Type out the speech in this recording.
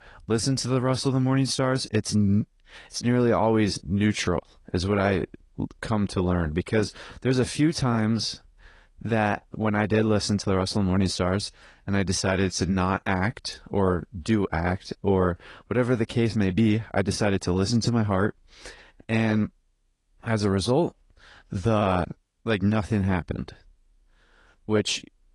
listen to the russell the morning stars it's n- it's nearly always neutral is what i come to learn because there's a few times that when i did listen to the russell morning stars and i decided to not act or do act or whatever the case may be i decided to listen to my heart and as a result the like nothing happened which